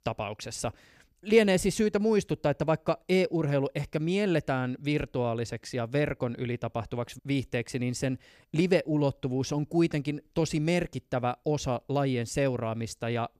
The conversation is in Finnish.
tapauksessa lienee siis syytä muistuttaa, että vaikka e-urheilu ehkä mielletään virtuaaliseksi ja verkon yli tapahtuvaksi viihteeksi, niin sen live-ulottuvuus on kuitenkin tosi merkittävä osa lajien seuraamista ja